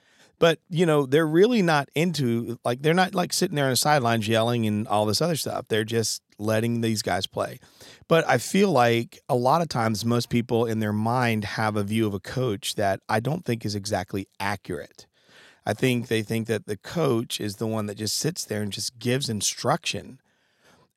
but you know they're really not into like they're not like sitting there on the sidelines yelling and all this other stuff they're just letting these guys play but i feel like a lot of times most people in their mind have a view of a coach that i don't think is exactly accurate i think they think that the coach is the one that just sits there and just gives instruction